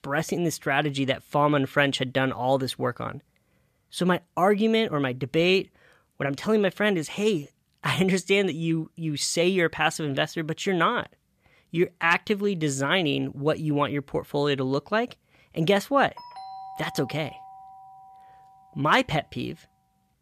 the strategy that Fama and French had done all this work on. So my argument or my debate, what I'm telling my friend is, "Hey, I understand that you you say you're a passive investor, but you're not. You're actively designing what you want your portfolio to look like, and guess what? That's okay." My pet peeve